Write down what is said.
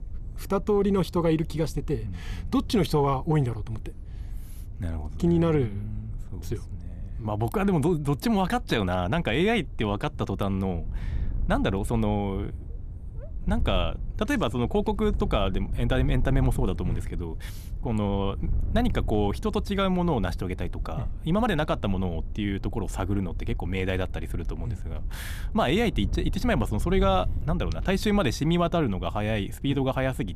分二通りの人がいる気がしてて、うん、どっちの人は多いんだろうと思って。うん、なるほど、ね。気になるん。そうですね、うん。まあ僕はでもどどっちも分かっちゃうな。なんか AI って分かった途端のなんだろうそのなんか。例えばその広告とかでエンタメもそうだと思うんですけど、うん、この何かこう人と違うものを成し遂げたいとか、うん、今までなかったものをっていうところを探るのって結構命題だったりすると思うんですが、うん、まあ AI って言っ,ちゃ言ってしまえばそ,のそれが何だろうな大衆まで染み渡るのが早いスピードが速すぎ